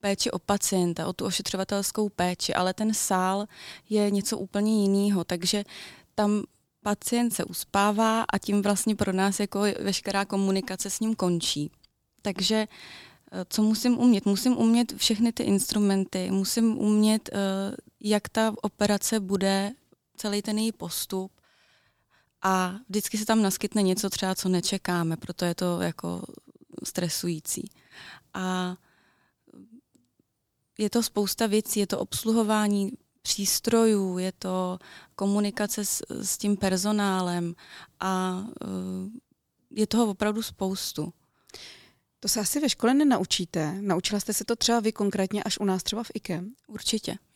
péči o pacienta, o tu ošetřovatelskou péči, ale ten sál je něco úplně jinýho, takže tam pacient se uspává a tím vlastně pro nás jako veškerá komunikace s ním končí. Takže co musím umět? Musím umět všechny ty instrumenty, musím umět, jak ta operace bude, celý ten její postup, a vždycky se tam naskytne něco třeba, co nečekáme, proto je to jako stresující. A je to spousta věcí, je to obsluhování přístrojů, je to komunikace s, s tím personálem a je toho opravdu spoustu. To se asi ve škole nenaučíte. Naučila jste se to třeba vy konkrétně až u nás třeba v IKEM? Určitě.